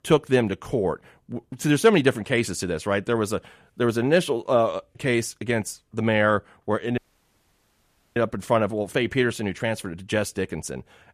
took them to court. so there's so many different cases to this, right? There was a there was an initial uh, case against the mayor where it ended up in front of well Faye Peterson who transferred it to Jess Dickinson.